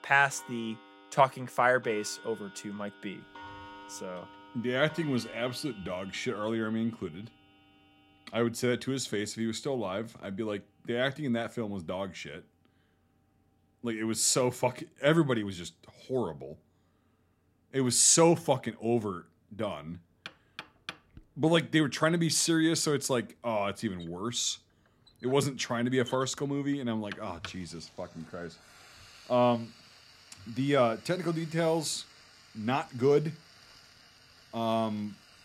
pass the talking Firebase over to Mike B. So. The acting was absolute dog shit, I Army included. I would say that to his face if he was still alive. I'd be like, the acting in that film was dog shit. Like, it was so fucking. Everybody was just horrible. It was so fucking overdone. But, like, they were trying to be serious, so it's like, oh, it's even worse. It wasn't trying to be a farcical movie, and I'm like, oh, Jesus fucking Christ. Um, the uh, technical details, not good. Um